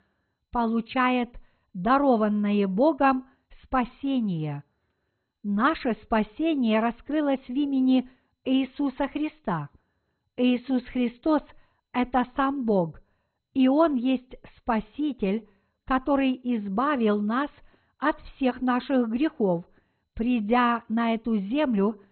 получает дарованное Богом спасение. Наше спасение раскрылось в имени Иисуса Христа. Иисус Христос ⁇ это сам Бог, и Он есть Спаситель, который избавил нас. От всех наших грехов, придя на эту землю,